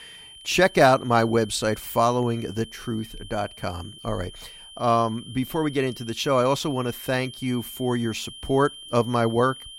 check out my website followingthetruth.com all right um, before we get into the show i also want to thank you for your support of my work